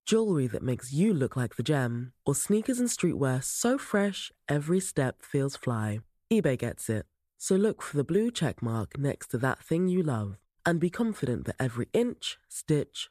jewelry that makes you look like the gem, or sneakers and streetwear so fresh every step feels fly. eBay gets it. So look for the blue check mark next to that thing you love. And be confident that every inch, stitch,